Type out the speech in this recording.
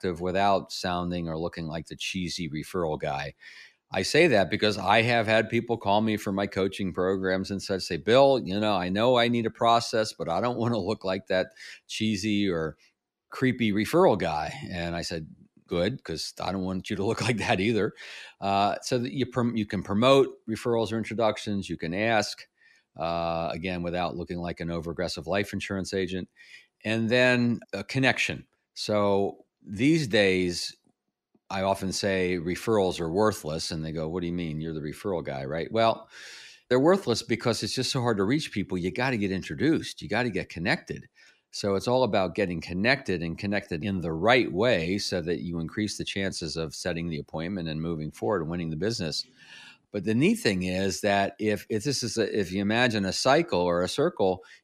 without sounding or looking like the cheesy referral guy? I say that because I have had people call me for my coaching programs and said, say, "Bill, you know I know I need a process, but I don't want to look like that cheesy or creepy referral guy." And I said, "Good, because I don't want you to look like that either, uh, so that you you can promote referrals or introductions, you can ask. Uh, again, without looking like an over aggressive life insurance agent, and then a connection. So these days, I often say referrals are worthless. And they go, What do you mean you're the referral guy, right? Well, they're worthless because it's just so hard to reach people. You got to get introduced, you got to get connected. So it's all about getting connected and connected in the right way so that you increase the chances of setting the appointment and moving forward and winning the business. But the neat thing is that if, if this is a, if you imagine a cycle or a circle,